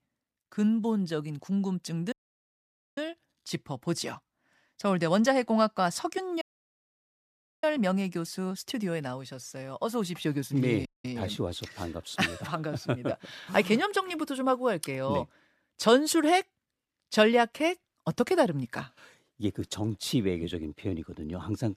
근본적인 궁금증들 짚어 보지요 서울대 원자핵공학과 석윤열 명예교수 스튜디오에 나오셨어요. 어서 오십시오, 교수님. 네, 다시 와서 반갑습니다. 반갑습니다. 아, 개념 정리부터 좀 하고 갈게요. 네. 전술 핵, 전략 핵 어떻게 다릅니까? 이게 그 정치 외교적인 표현이거든요. 항상